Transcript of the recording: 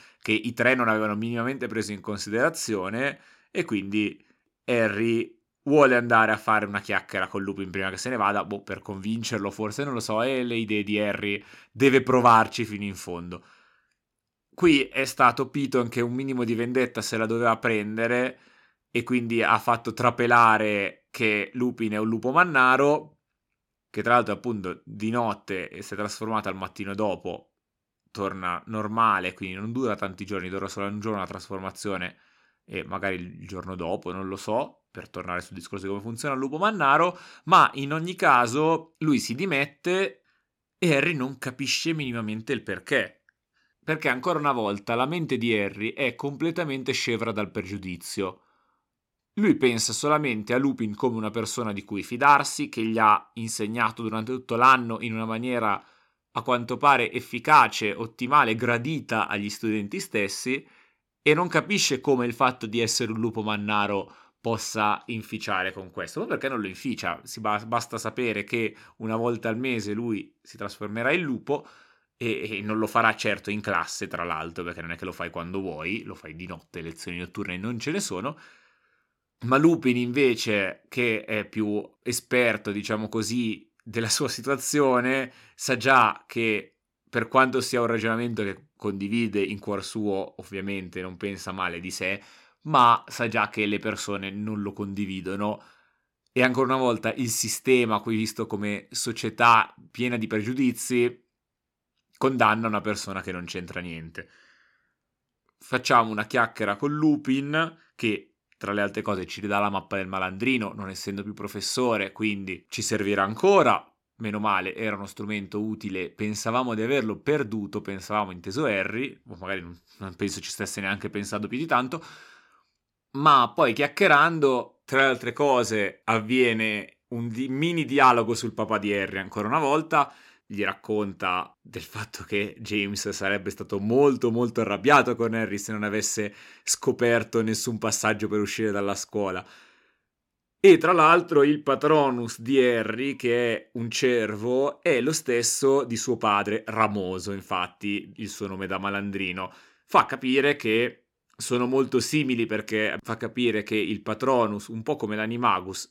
che i tre non avevano minimamente preso in considerazione, e quindi Harry vuole andare a fare una chiacchiera con Lupin prima che se ne vada, boh, per convincerlo forse, non lo so. E le idee di Harry deve provarci fino in fondo. Qui è stato Piton che un minimo di vendetta se la doveva prendere e quindi ha fatto trapelare che Lupin è un lupo mannaro, che tra l'altro appunto di notte si è trasformata al mattino dopo, torna normale, quindi non dura tanti giorni, dura solo un giorno la trasformazione e magari il giorno dopo, non lo so, per tornare sul discorso di come funziona il lupo mannaro, ma in ogni caso lui si dimette e Harry non capisce minimamente il perché, perché ancora una volta la mente di Harry è completamente scevra dal pregiudizio. Lui pensa solamente a Lupin come una persona di cui fidarsi, che gli ha insegnato durante tutto l'anno in una maniera a quanto pare efficace, ottimale, gradita agli studenti stessi, e non capisce come il fatto di essere un lupo mannaro possa inficiare con questo. Ma perché non lo inficia? Si ba- basta sapere che una volta al mese lui si trasformerà in lupo e-, e non lo farà certo in classe, tra l'altro, perché non è che lo fai quando vuoi, lo fai di notte: lezioni notturne non ce ne sono. Ma Lupin, invece, che è più esperto, diciamo così, della sua situazione, sa già che, per quanto sia un ragionamento che condivide in cuor suo, ovviamente non pensa male di sé, ma sa già che le persone non lo condividono. E ancora una volta, il sistema, qui visto come società piena di pregiudizi, condanna una persona che non c'entra niente. Facciamo una chiacchiera con Lupin, che... Tra le altre cose, ci ridà la mappa del malandrino, non essendo più professore, quindi ci servirà ancora. Meno male, era uno strumento utile, pensavamo di averlo perduto, pensavamo, inteso Harry, o magari non penso ci stesse neanche pensando più di tanto. Ma poi chiacchierando, tra le altre cose, avviene un mini dialogo sul papà di Harry ancora una volta. Gli racconta del fatto che James sarebbe stato molto, molto arrabbiato con Harry se non avesse scoperto nessun passaggio per uscire dalla scuola. E tra l'altro, il patronus di Harry, che è un cervo, è lo stesso di suo padre, Ramoso. Infatti, il suo nome da malandrino fa capire che sono molto simili perché fa capire che il patronus, un po' come l'animagus,